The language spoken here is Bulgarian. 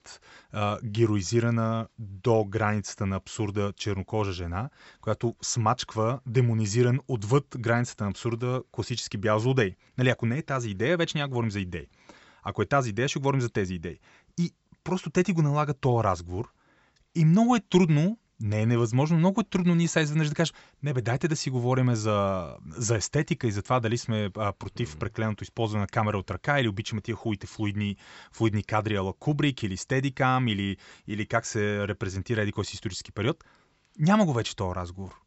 героизирана до границата на абсурда чернокожа жена, която смачква демонизиран отвъд границата на абсурда класически бял злодей. Нали, ако не е тази идея, вече няма да говорим за идеи. Ако е тази идея, ще говорим за тези идеи. И просто те ти го налага то разговор. И много е трудно, не е невъзможно, много е трудно ние сега изведнъж да кажем, не бе, дайте да си говорим за, за, естетика и за това дали сме а, против прекленото използване на камера от ръка или обичаме тия хубавите флуидни, флуидни, кадри ала Кубрик или Стедикам или, или как се репрезентира един си исторически период. Няма го вече този разговор.